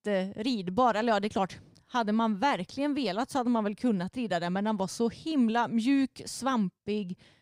ridbar. Eller ja, det är klart. Hade man verkligen velat så hade man väl kunnat rida den. Men den var så himla mjuk, svampig,